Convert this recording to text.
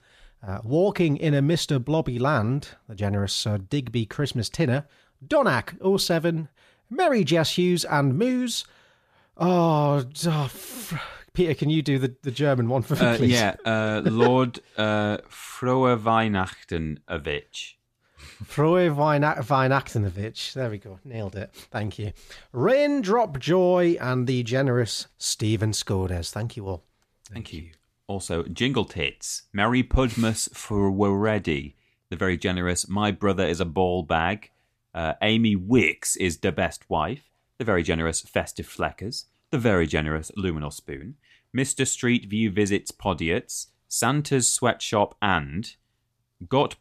uh, walking in a Mr. Blobby Land, the generous Sir uh, Digby Christmas Tinner, Donak 07, Merry Hughes and Moose. Oh, oh f- Peter, can you do the, the German one for me, please? Uh, yeah, uh, Lord uh, Frohe Weihnachtenovich. Frohe Weihnachtenovich. There we go. Nailed it. Thank you. Raindrop Joy and the generous Stephen Skodes. Thank you all. Thank, Thank you. you. Also, Jingle Tits. Merry Pudmus for ready. The very generous My Brother is a Ball Bag. Uh, Amy Wicks is the Best Wife. The very generous Festive Fleckers. The very generous Luminal Spoon. Mr. Street View visits Podiots. Santa's Sweatshop and Got